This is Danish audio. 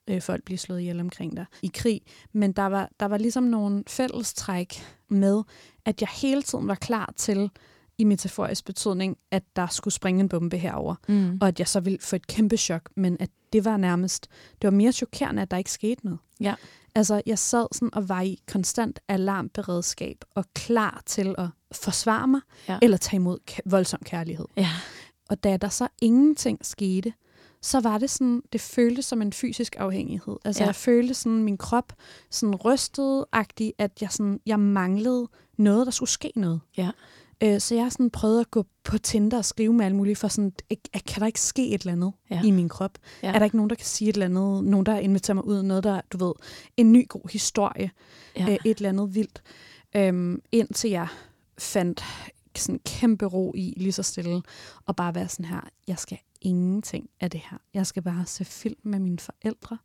øh, folk blive slået ihjel omkring der i krig. Men der var, der var ligesom nogle fælles træk med, at jeg hele tiden var klar til i metaforisk betydning at der skulle springe en bombe herover mm. og at jeg så ville få et kæmpe chok, men at det var nærmest det var mere chokerende at der ikke skete noget. Ja. Altså jeg sad sådan og var i konstant alarmberedskab og klar til at forsvare mig ja. eller tage imod voldsom kærlighed. Ja. Og da der så ingenting skete, så var det sådan det føltes som en fysisk afhængighed. Altså ja. jeg følte sådan min krop sådan rystede agtigt at jeg sådan, jeg manglede noget der skulle ske noget. Ja så jeg har sådan prøvet at gå på Tinder og skrive med alt muligt, for sådan, at, kan der ikke ske et eller andet ja. i min krop? Ja. Er der ikke nogen, der kan sige et eller andet? Nogen, der inviterer mig ud af noget, der du ved, en ny god historie. Ja. et eller andet vildt. Øhm, indtil jeg fandt sådan kæmpe ro i lige så stille, og bare være sådan her, jeg skal ingenting af det her. Jeg skal bare se film med mine forældre